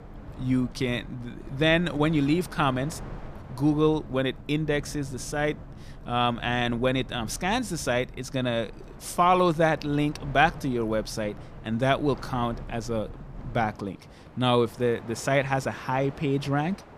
you can then when you leave comments google when it indexes the site um, and when it um, scans the site it's going to follow that link back to your website and that will count as a backlink now if the the site has a high page rank